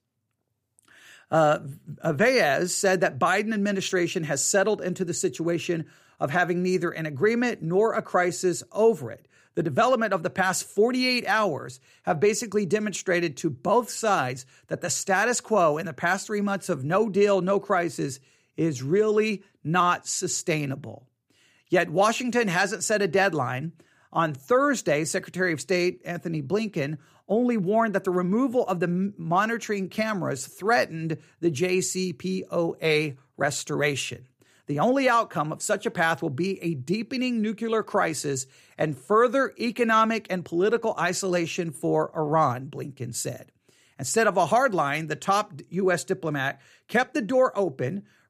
Uh, Velez said that Biden administration has settled into the situation of having neither an agreement nor a crisis over it. The development of the past 48 hours have basically demonstrated to both sides that the status quo in the past three months of no deal, no crisis, is really not sustainable. Yet Washington hasn't set a deadline. On Thursday, Secretary of State Anthony Blinken only warned that the removal of the monitoring cameras threatened the JCPOA restoration. The only outcome of such a path will be a deepening nuclear crisis and further economic and political isolation for Iran, Blinken said. Instead of a hard line, the top US diplomat kept the door open.